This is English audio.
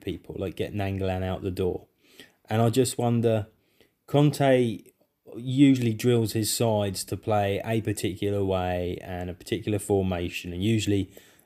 people, like getting Angelan out the door. And I just wonder, Conte usually drills his sides to play a particular way and a particular formation and usually